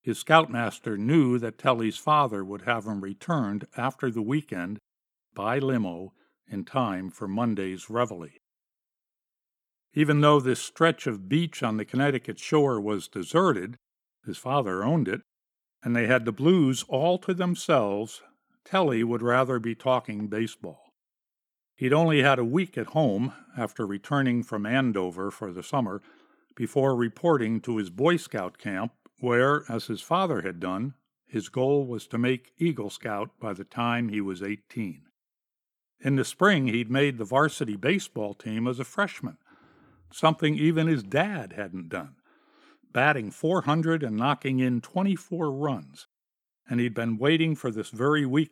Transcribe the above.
His scoutmaster knew that Telly's father would have him returned after the weekend, by limo, in time for Monday's reveille. Even though this stretch of beach on the Connecticut shore was deserted, his father owned it, and they had the blues all to themselves, Telly would rather be talking baseball. He'd only had a week at home, after returning from Andover for the summer, before reporting to his Boy Scout camp, where, as his father had done, his goal was to make Eagle Scout by the time he was eighteen. In the spring, he'd made the varsity baseball team as a freshman, something even his dad hadn't done batting four hundred and knocking in twenty four runs, and he'd been waiting for this very